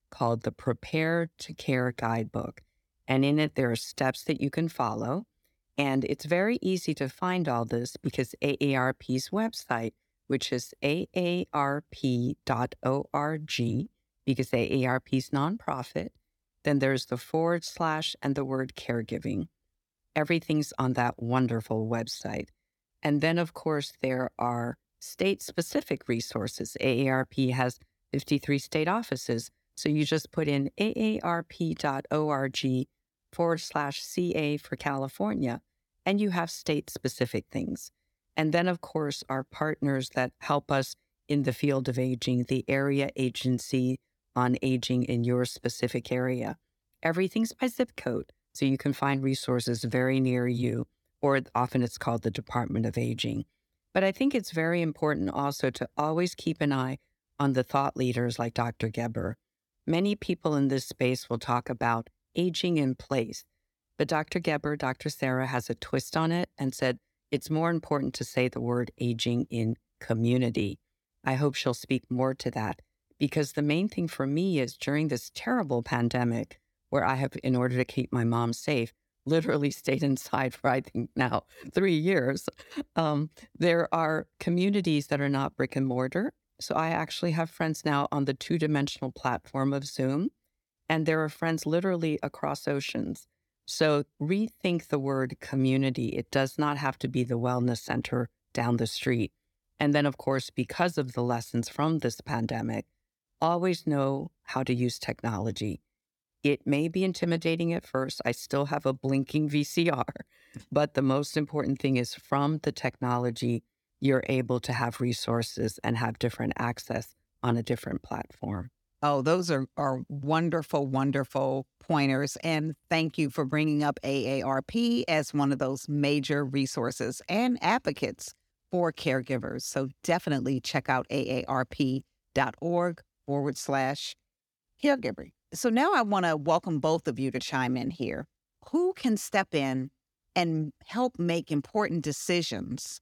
called the Prepare to Care Guidebook. And in it, there are steps that you can follow. And it's very easy to find all this because AARP's website, which is aarp.org, because AARP's nonprofit, then there's the forward slash and the word caregiving. Everything's on that wonderful website. And then, of course, there are state specific resources. AARP has 53 state offices. So you just put in aarp.org forward slash CA for California, and you have state specific things. And then, of course, our partners that help us in the field of aging, the Area Agency on Aging in your specific area. Everything's by zip code. So you can find resources very near you. Or often it's called the Department of Aging. But I think it's very important also to always keep an eye on the thought leaders like Dr. Geber. Many people in this space will talk about aging in place, but Dr. Geber, Dr. Sarah has a twist on it and said it's more important to say the word aging in community. I hope she'll speak more to that because the main thing for me is during this terrible pandemic where I have, in order to keep my mom safe, Literally stayed inside for, I think now three years. Um, there are communities that are not brick and mortar. So I actually have friends now on the two dimensional platform of Zoom, and there are friends literally across oceans. So rethink the word community. It does not have to be the wellness center down the street. And then, of course, because of the lessons from this pandemic, always know how to use technology. It may be intimidating at first. I still have a blinking VCR. But the most important thing is from the technology, you're able to have resources and have different access on a different platform. Oh, those are, are wonderful, wonderful pointers. And thank you for bringing up AARP as one of those major resources and advocates for caregivers. So definitely check out aarp.org forward slash caregiver. So now I want to welcome both of you to chime in here. Who can step in and help make important decisions